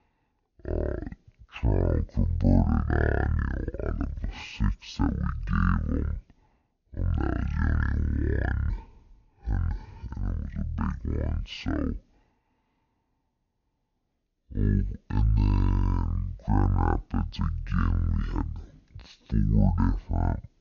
uh toronto converted on you know out of the six that we gave them um, that was the only one and, and it was a big one so oh and then grand rapids again we had four different